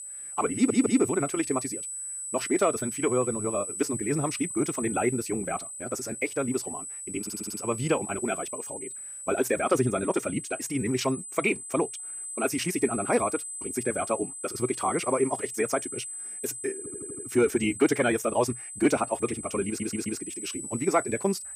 Aber die Liebe wurde natürlich thematisiert. Noch später, das werden viele Hörerinnen und Hörer wissen und gelesen haben, schrieb Goethe von den Leiden des jungen Werther. Ja, das ist ein echter Liebesroman, in dem es aber wieder um eine unerreichbare Frau geht. Weil als der Wärter sich in seine Lotte verliebt, da ist die nämlich schon vergeben, verlobt. Und als sie schließlich den anderen heiratet, bringt sich der Wärter um. Das ist wirklich tragisch, aber eben auch echt sehr zeittypisch. Es, für, für die Goethe-Kenner jetzt da draußen, Goethe hat auch wirklich ein paar tolle Liebesgedichte geschrieben. Und wie gesagt, in der Kunst